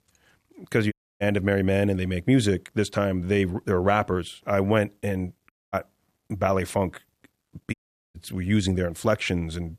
because you band of merry men and they make music. This time they—they're rappers. I went and got ballet funk beats, it's, we're using their inflections, and